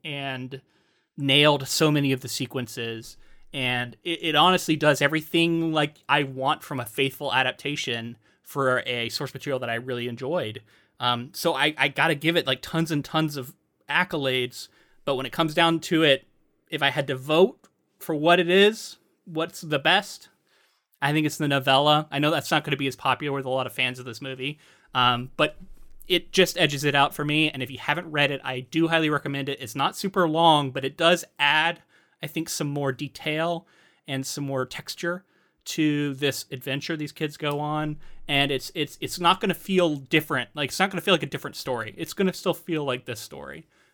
and nailed so many of the sequences, and it, it honestly does everything like I want from a faithful adaptation. For a source material that I really enjoyed. Um, so I, I gotta give it like tons and tons of accolades, but when it comes down to it, if I had to vote for what it is, what's the best, I think it's the novella. I know that's not gonna be as popular with a lot of fans of this movie, um, but it just edges it out for me. And if you haven't read it, I do highly recommend it. It's not super long, but it does add, I think, some more detail and some more texture. To this adventure, these kids go on, and it's it's it's not going to feel different. Like it's not going to feel like a different story. It's going to still feel like this story